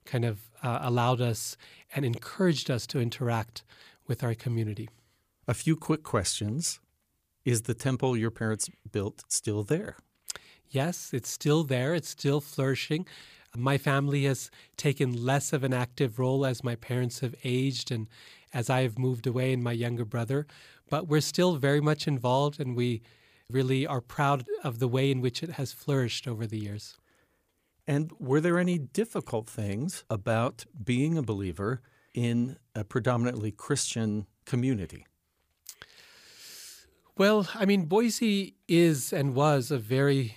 kind of uh, allowed us and encouraged us to interact with our community. A few quick questions Is the temple your parents built still there? Yes, it's still there, it's still flourishing. My family has taken less of an active role as my parents have aged and as I have moved away and my younger brother. But we're still very much involved and we really are proud of the way in which it has flourished over the years. And were there any difficult things about being a believer in a predominantly Christian community? Well, I mean, Boise is and was a very